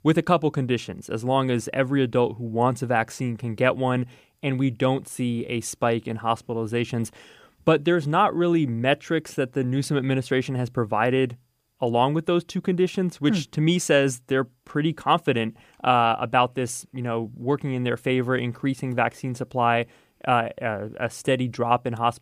with a couple conditions, as long as every adult who wants a vaccine can get one and we don't see a spike in hospitalizations. But there's not really metrics that the Newsom administration has provided. Along with those two conditions, which mm. to me says they're pretty confident uh, about this, you know, working in their favor, increasing vaccine supply, uh, a, a steady drop in